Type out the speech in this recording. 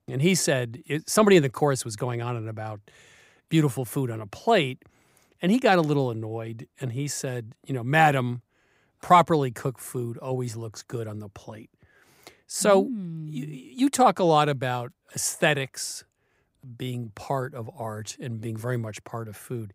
and he said it, somebody in the course was going on and about Beautiful food on a plate. And he got a little annoyed and he said, You know, madam, properly cooked food always looks good on the plate. So mm. you, you talk a lot about aesthetics being part of art and being very much part of food.